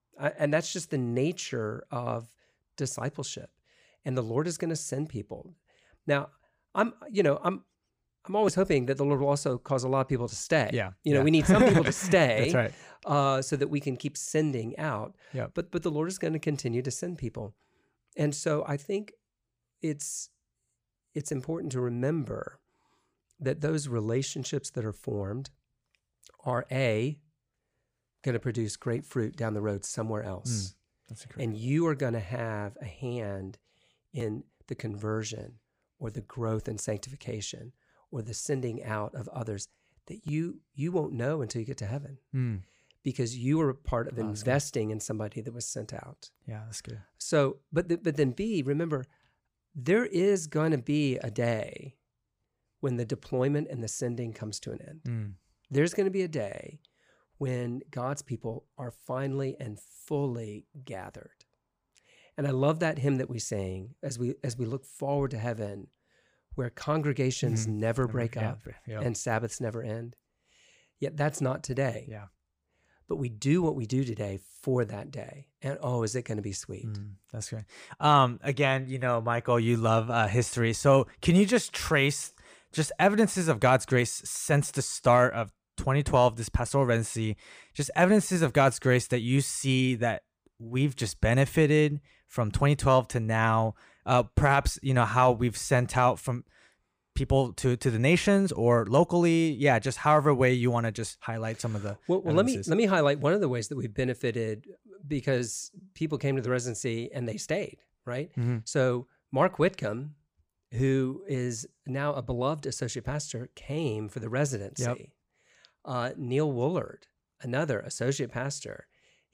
uh, and that's just the nature of discipleship, and the Lord is going to send people. Now I'm you know I'm I'm always hoping that the Lord will also cause a lot of people to stay. Yeah, you know yeah. we need some people to stay that's right. uh, so that we can keep sending out. Yeah. but but the Lord is going to continue to send people. And so I think it's it's important to remember that those relationships that are formed are a going to produce great fruit down the road somewhere else. Mm, that's and point. you are going to have a hand in the conversion or the growth and sanctification or the sending out of others that you you won't know until you get to heaven. Mm. Because you were a part of oh, investing good. in somebody that was sent out. yeah that's good so but the, but then B remember there is going to be a day when the deployment and the sending comes to an end mm. there's going to be a day when God's people are finally and fully gathered And I love that hymn that we' sang as we as we look forward to heaven where congregations mm-hmm. never, never break yeah. up yeah. and Sabbaths never end yet that's not today yeah. But we do what we do today for that day, and oh, is it going to be sweet? Mm, that's great. Um, again, you know, Michael, you love uh, history, so can you just trace just evidences of God's grace since the start of 2012, this pastoral residency? Just evidences of God's grace that you see that we've just benefited from 2012 to now. Uh, perhaps you know how we've sent out from. People to, to the nations or locally, yeah, just however way you want to just highlight some of the. Well, well let me let me highlight one of the ways that we benefited because people came to the residency and they stayed, right? Mm-hmm. So Mark Whitcomb, who is now a beloved associate pastor, came for the residency. Yep. Uh, Neil Woolard, another associate pastor.